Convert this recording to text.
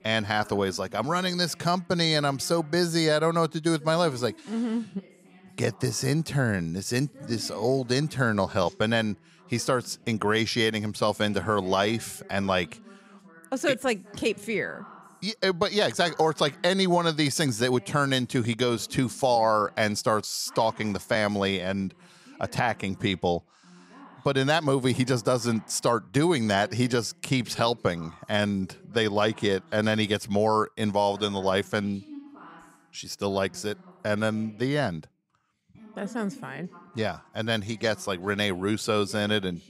Anne Hathaway hathaway's like i'm running this company and i'm so busy i don't know what to do with my life it's like mm-hmm. get this intern this in, this old internal help and then he starts ingratiating himself into her life and like oh so it, it's like cape fear but yeah exactly or it's like any one of these things that would turn into he goes too far and starts stalking the family and attacking people but in that movie, he just doesn't start doing that. He just keeps helping and they like it. And then he gets more involved in the life and she still likes it. And then the end. That sounds fine. Yeah. And then he gets like Renee Russo's in it and